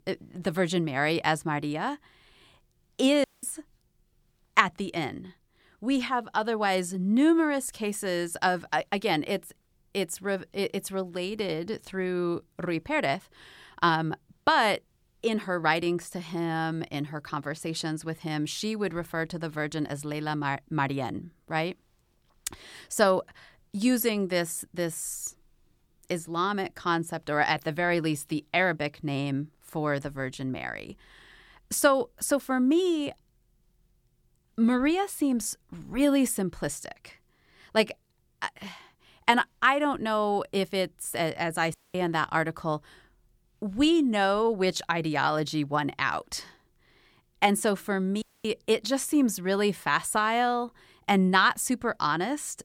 the Virgin Mary as Maria is at the end we have otherwise numerous cases of again it's it's re- it's related through Ruy Pérez, um, but in her writings to him, in her conversations with him, she would refer to the Virgin as Leila Mar- Marien, right? So, using this this Islamic concept, or at the very least, the Arabic name for the Virgin Mary. So, so for me, Maria seems really simplistic, like. I, and I don't know if it's, as I say in that article, we know which ideology won out. And so for me, it just seems really facile. And not super honest